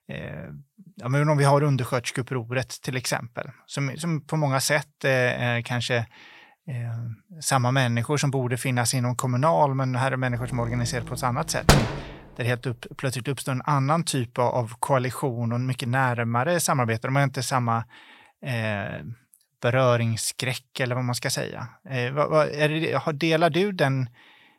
eh, ja, men om vi har undersköterskeupproret till exempel, som, som på många sätt eh, kanske Eh, samma människor som borde finnas inom kommunal, men här är människor som organiserat på ett annat sätt. Som, där det helt upp, plötsligt uppstår en annan typ av, av koalition och en mycket närmare samarbete. De har inte samma eh, beröringsskräck eller vad man ska säga. Eh, vad, vad är det, har, delar du den eh,